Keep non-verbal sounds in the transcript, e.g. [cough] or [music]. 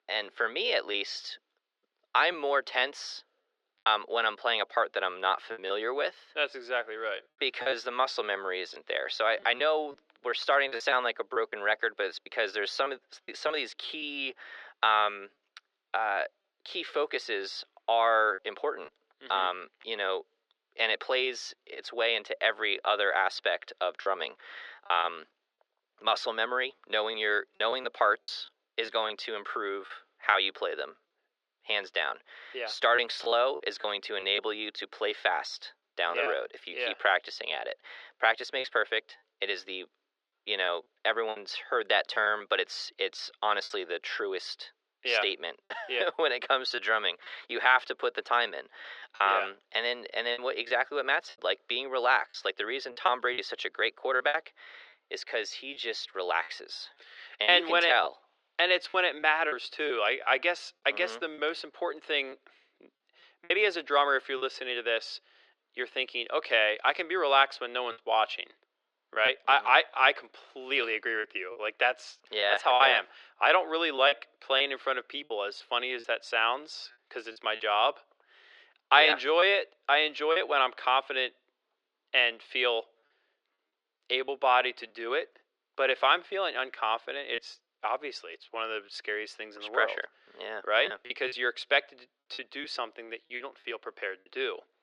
and for me at least I'm more tense um, when I'm playing a part that I'm not familiar with, that's exactly right because the muscle memory isn't there. so I, mm-hmm. I know we're starting to sound like a broken record, but it's because there's some of th- some of these key um, uh, key focuses are important mm-hmm. um, you know, and it plays its way into every other aspect of drumming. Um, muscle memory, knowing your, knowing the parts is going to improve how you play them. Hands down. Yeah. Starting slow is going to enable you to play fast down yeah. the road if you yeah. keep practicing at it. Practice makes perfect. It is the, you know, everyone's heard that term, but it's it's honestly the truest yeah. statement yeah. [laughs] when it comes to drumming. You have to put the time in, um, yeah. and then and then what exactly what Matt said, like being relaxed. Like the reason Tom Brady is such a great quarterback is because he just relaxes, and, and you can when can tell. It- and it's when it matters too. I, I guess, I mm-hmm. guess the most important thing, maybe as a drummer, if you're listening to this, you're thinking, okay, I can be relaxed when no one's watching. Right. Mm-hmm. I, I, I completely agree with you. Like that's, yeah. that's how yeah. I am. I don't really like playing in front of people as funny as that sounds. Cause it's my job. I yeah. enjoy it. I enjoy it when I'm confident and feel able-bodied to do it. But if I'm feeling unconfident, it's, obviously it's one of the scariest things there's in the world pressure. yeah right yeah. because you're expected to do something that you don't feel prepared to do